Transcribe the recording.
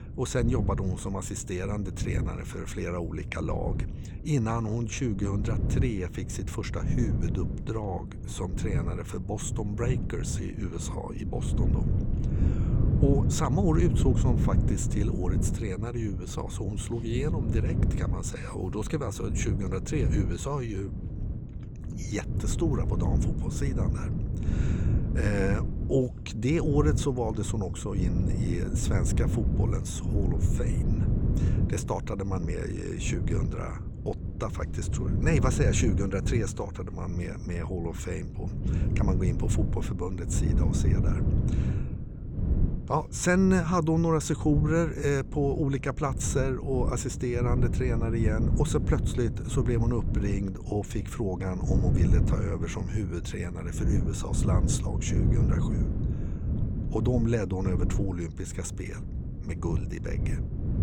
Och Sen jobbade hon som assisterande tränare för flera olika lag. Innan hon 2003 fick sitt första huvuduppdrag som tränare för Boston Breakers i USA, i Boston. då. Och samma år utsågs hon faktiskt till årets tränare i USA. Så hon slog igenom direkt kan man säga. Och då ska vi alltså 2003, USA är ju jättestora på damfotbollssidan där. Eh, och det året så valdes hon också in i svenska fotbollens Hall of Fame. Det startade man med 2008 faktiskt. Tror jag. Nej, vad säger jag, 2003 startade man med, med Hall of Fame. På, kan man gå in på Fotbollförbundets sida och se där. Ja, sen hade hon några sessioner på olika platser och assisterande tränare igen och så plötsligt så blev hon uppringd och fick frågan om hon ville ta över som huvudtränare för USAs landslag 2007. Och de ledde hon över två olympiska spel med guld i bägge.